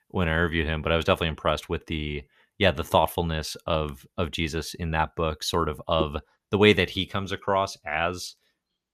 when I interviewed him but I was definitely impressed with the yeah the thoughtfulness of of Jesus in that book sort of of the way that he comes across as